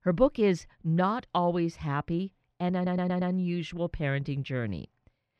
Her book is Not Always Happy An Unusual Parenting Journey.